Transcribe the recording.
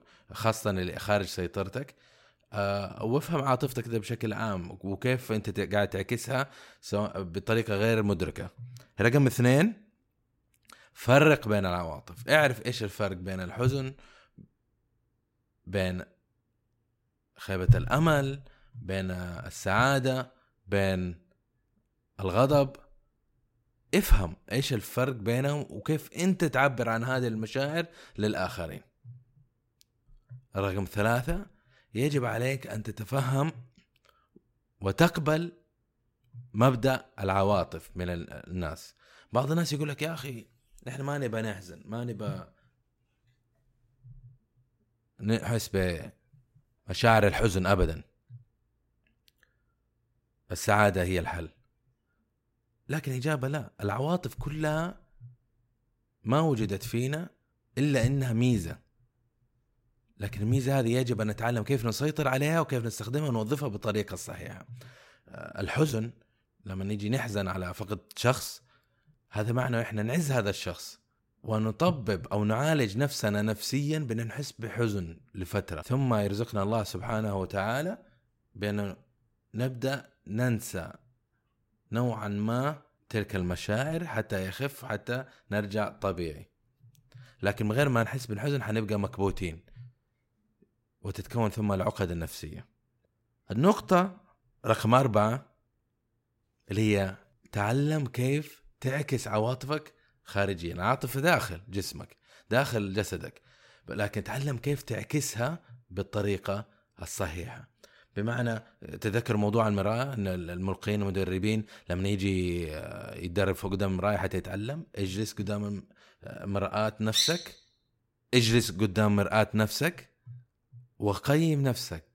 خاصه اللي خارج سيطرتك؟ اه وافهم عاطفتك ده بشكل عام وكيف انت قاعد تعكسها بطريقه غير مدركه. رقم اثنين فرق بين العواطف اعرف ايش الفرق بين الحزن بين خيبة الامل بين السعادة بين الغضب افهم ايش الفرق بينهم وكيف انت تعبر عن هذه المشاعر للاخرين رقم ثلاثة يجب عليك ان تتفهم وتقبل مبدأ العواطف من الناس. بعض الناس يقول لك يا اخي نحن ما نبى نحزن، ما نبى نحس بمشاعر الحزن ابدا. السعاده هي الحل. لكن الاجابه لا، العواطف كلها ما وجدت فينا الا انها ميزه. لكن الميزه هذه يجب ان نتعلم كيف نسيطر عليها وكيف نستخدمها ونوظفها بالطريقه الصحيحه. الحزن لما نيجي نحزن على فقد شخص هذا معنى إحنا نعز هذا الشخص ونطبب أو نعالج نفسنا نفسيا بأن نحس بحزن لفترة ثم يرزقنا الله سبحانه وتعالى بأن نبدأ ننسى نوعا ما تلك المشاعر حتى يخف حتى نرجع طبيعي لكن غير ما نحس بالحزن حنبقى مكبوتين وتتكون ثم العقد النفسية النقطة رقم أربعة اللي هي تعلم كيف تعكس عواطفك خارجيا عاطفة داخل جسمك داخل جسدك لكن تعلم كيف تعكسها بالطريقة الصحيحة بمعنى تذكر موضوع المرأة أن الملقين المدربين لما يجي يدرب قدام مرأة يتعلم اجلس قدام مرآة نفسك اجلس قدام مرآة نفسك وقيم نفسك